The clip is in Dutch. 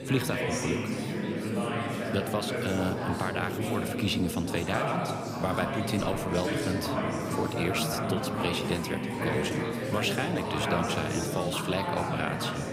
vliegtuigongeluk. Dat was uh, een paar dagen voor de verkiezingen van 2000... waarbij Poetin overweldigend... Voor het eerst tot president werd gekozen. Waarschijnlijk dus dankzij een vals flag operatie,